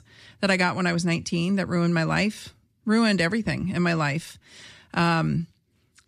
that i got when i was 19 that ruined my life ruined everything in my life um,